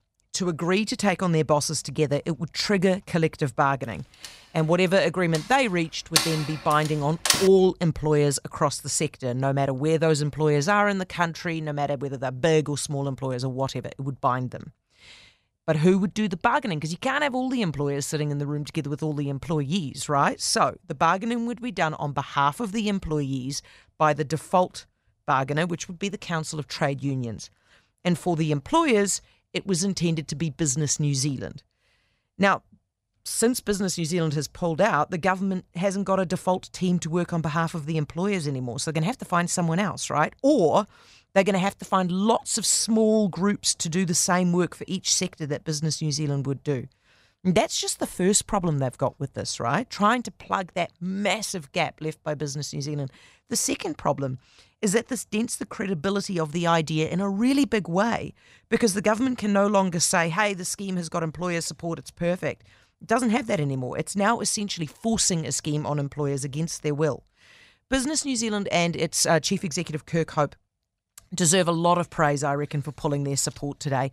to agree to take on their bosses together, it would trigger collective bargaining. And whatever agreement they reached would then be binding on all employers across the sector, no matter where those employers are in the country, no matter whether they're big or small employers or whatever, it would bind them. But who would do the bargaining? Because you can't have all the employers sitting in the room together with all the employees, right? So the bargaining would be done on behalf of the employees by the default bargainer, which would be the Council of Trade Unions. And for the employers, it was intended to be Business New Zealand. Now, since Business New Zealand has pulled out, the government hasn't got a default team to work on behalf of the employers anymore. So they're going to have to find someone else, right? Or they're going to have to find lots of small groups to do the same work for each sector that Business New Zealand would do. That's just the first problem they've got with this, right? Trying to plug that massive gap left by Business New Zealand. The second problem is that this dents the credibility of the idea in a really big way because the government can no longer say, hey, the scheme has got employer support, it's perfect. It doesn't have that anymore. It's now essentially forcing a scheme on employers against their will. Business New Zealand and its uh, chief executive, Kirk Hope. Deserve a lot of praise, I reckon, for pulling their support today.